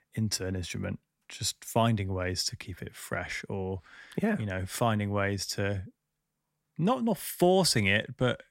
into an instrument just finding ways to keep it fresh or yeah. you know finding ways to not not forcing it but